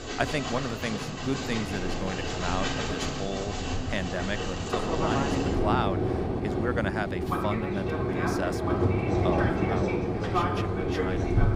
I think one of the things, good things that is going to come out of this whole. Pandemic and the, the silver, silver linings lining. of the cloud is we're going to have a fundamental reassessment of our relationship with China.